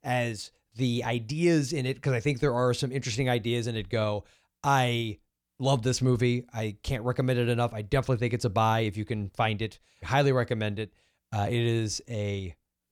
as the ideas in it, because I think there are some interesting ideas in it, go I love this movie i can't recommend it enough i definitely think it's a buy if you can find it highly recommend it uh, it is a